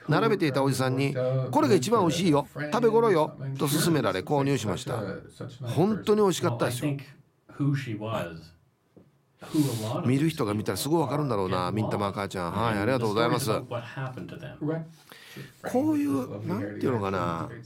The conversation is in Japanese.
並べていたおじさんにこれが一番おいしいよ食べ頃よと勧められ購入しました本当に美味しかったですよはい見る人が見たらすごい分かるんだろうなみんたま母ちゃんはいありがとうございますこういうなんていうのかな